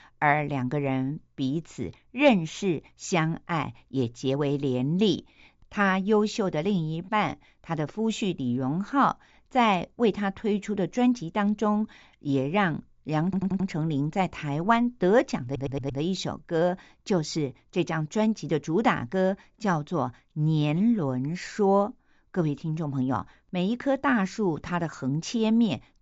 而两个人彼此认识、相爱，也结为连理。他优秀的另一半，他的夫婿李荣浩。在为他推出的专辑当中，也让杨丞琳在台湾得奖的一首歌，就是这张专辑的主打歌，叫做《年轮说》。各位听众朋友，每一棵大树它的横切面